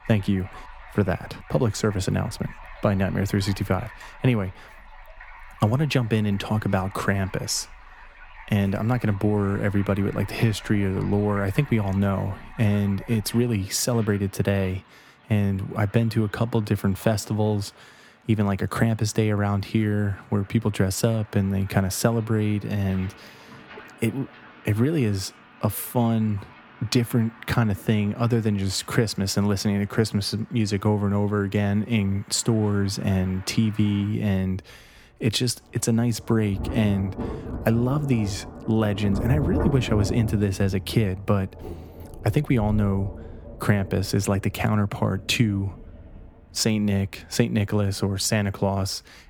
thank you for that. Public service announcement by Nightmare365. Anyway, I want to jump in and talk about Krampus. And I'm not going to bore everybody with like the history or the lore. I think we all know, and it's really celebrated today. And I've been to a couple of different festivals, even like a Krampus Day around here where people dress up and they kind of celebrate. And it it really is a fun, different kind of thing other than just Christmas and listening to Christmas music over and over again in stores and TV. And it's just it's a nice break and. I love these legends, and I really wish I was into this as a kid. But I think we all know Krampus is like the counterpart to St. Nick, St. Nicholas, or Santa Claus.